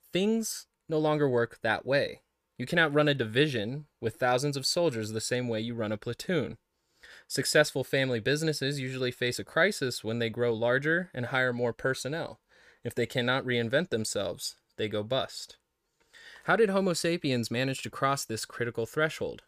things no longer work that way. You cannot run a division with thousands of soldiers the same way you run a platoon. Successful family businesses usually face a crisis when they grow larger and hire more personnel. If they cannot reinvent themselves, they go bust. How did Homo sapiens manage to cross this critical threshold,